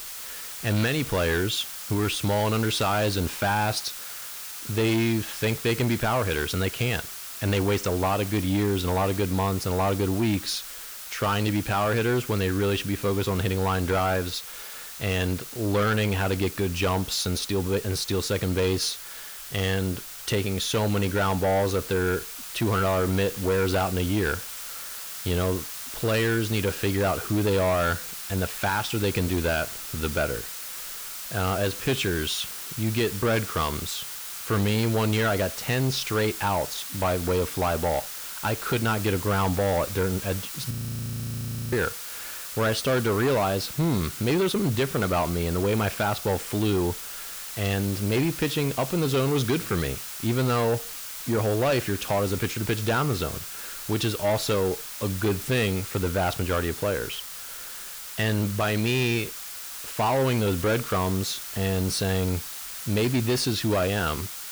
And many players who are small and undersized and fast, they think they can be power hitters and they can't. And they waste a lot of good years and a lot of good months and a lot of good weeks, trying to be power hitters when they really should be focused on hitting line drives, and learning how to get good jumps and steal and steal second base, and taking so many ground balls that their two hundred dollar mitt wears out in a year. You know, players need to figure out who they are, and the faster they can do that, the better. Uh, as pitchers, you get breadcrumbs. For me, one year, I got 10 straight outs by way of fly ball. I could not get a ground ball at, during, at career where I started to realize, hmm, maybe there's something different about me and the way my fastball flew. And maybe pitching up in the zone was good for me, even though your whole life you're taught as a pitcher to pitch down the zone, which is also a good thing for the vast majority of players. And by me following those breadcrumbs and saying, Maybe this is who I am.